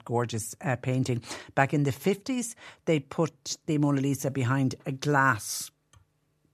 gorgeous uh, painting. Back in the 50s, they put the Mona Lisa behind a glass